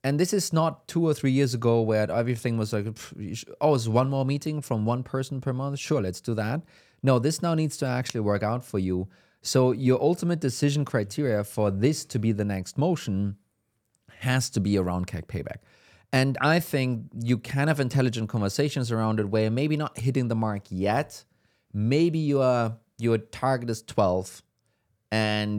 and this is not two or three years ago where everything was like, oh, it's one more meeting from one person per month? Sure, let's do that. No, this now needs to actually work out for you. So your ultimate decision criteria for this to be the next motion has to be around CAC payback. And I think you can have intelligent conversations around it where maybe not hitting the mark yet. Maybe you are, your target is 12